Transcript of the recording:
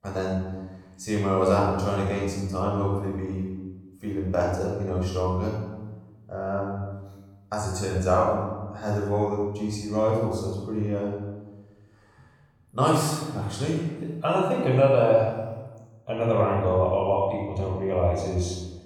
and then seeing where I was at and trying to gain some time, hopefully be. Feeling better, you know, stronger. Um, as it turns out, I'm ahead of all the GC rivals, so it's pretty uh, nice, actually. And I think another another angle that a lot of people don't realise is